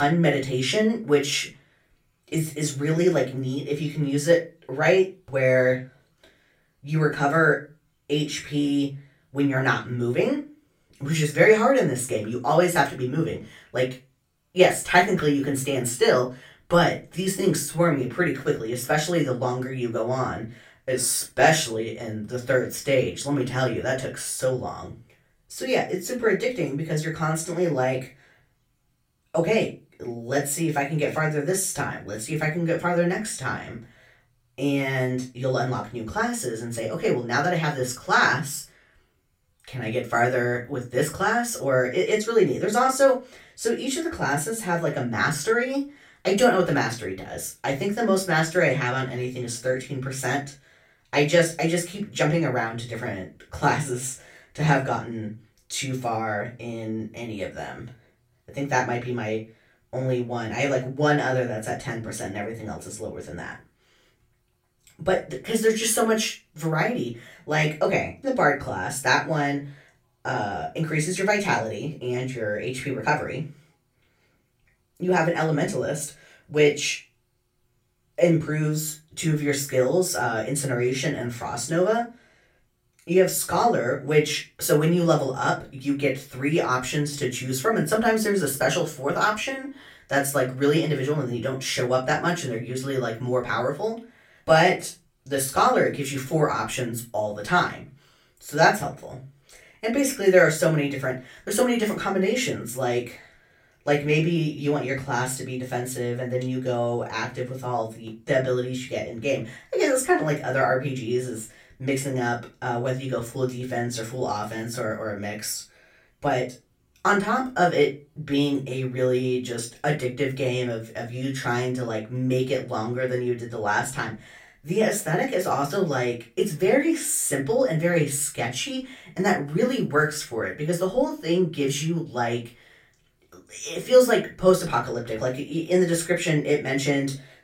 meditation which is is really like neat if you can use it right where you recover hp when you're not moving which is very hard in this game. You always have to be moving. Like, yes, technically you can stand still, but these things swarm you pretty quickly, especially the longer you go on, especially in the third stage. Let me tell you, that took so long. So, yeah, it's super addicting because you're constantly like, okay, let's see if I can get farther this time. Let's see if I can get farther next time. And you'll unlock new classes and say, okay, well, now that I have this class, can i get farther with this class or it, it's really neat there's also so each of the classes have like a mastery i don't know what the mastery does i think the most mastery i have on anything is 13% i just i just keep jumping around to different classes to have gotten too far in any of them i think that might be my only one i have like one other that's at 10% and everything else is lower than that but because there's just so much variety, like, okay, the Bard class, that one uh, increases your vitality and your HP recovery. You have an elementalist, which improves two of your skills, uh, incineration and Frost Nova. You have scholar, which, so when you level up, you get three options to choose from. And sometimes there's a special fourth option that's like really individual and then you don't show up that much and they're usually like more powerful. But the scholar gives you four options all the time. So that's helpful. And basically there are so many different there's so many different combinations like like maybe you want your class to be defensive and then you go active with all the, the abilities you get in game. I guess it's kind of like other RPGs is mixing up uh, whether you go full defense or full offense or, or a mix. but on top of it being a really just addictive game of of you trying to like make it longer than you did the last time, the aesthetic is also like, it's very simple and very sketchy, and that really works for it because the whole thing gives you, like, it feels like post apocalyptic. Like in the description, it mentioned